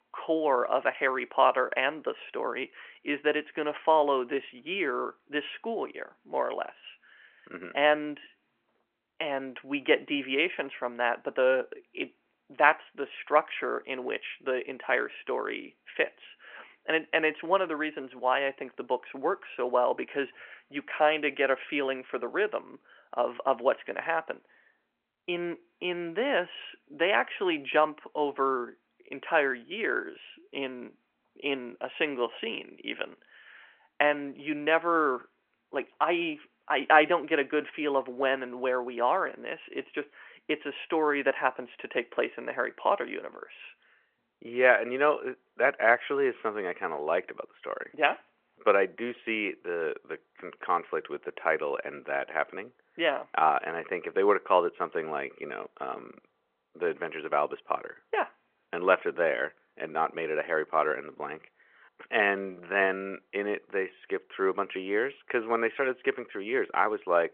core of a harry potter and the story is that it's going to follow this year this school year more or less mm-hmm. and and we get deviations from that but the it that's the structure in which the entire story fits and it, and it's one of the reasons why i think the books work so well because you kind of get a feeling for the rhythm of of what's going to happen in in this they actually jump over entire years in in a single scene even and you never like i i i don't get a good feel of when and where we are in this it's just it's a story that happens to take place in the harry potter universe yeah and you know that actually is something i kind of liked about the story yeah but i do see the the con- conflict with the title and that happening yeah uh and i think if they would have called it something like you know um the adventures of albus potter yeah and left it there and not made it a Harry Potter in the blank. And then in it they skipped through a bunch of years. Cause when they started skipping through years, I was